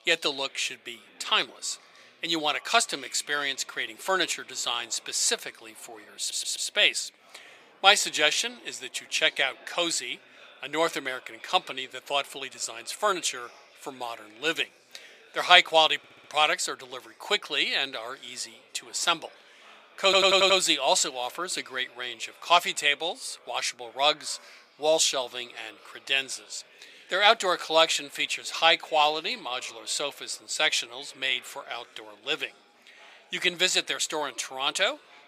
Yet the look should be timeless, and you want a custom experience creating furniture designed specifically for your space. My suggestion is that you check out Cozy, a North American company that thoughtfully designs furniture for modern living. Their high quality products are delivered quickly and are easy to assemble. Cozy also offers a great range of coffee tables, washable rugs, wall shelving, and credenzas. Their outdoor collection features high quality modular sofas and sectionals made for outdoor living. You can visit their store in Toronto.